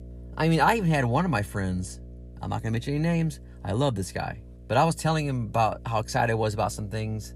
I mean, I even had one of my friends. I'm not going to mention any names. I love this guy. But I was telling him about how excited I was about some things.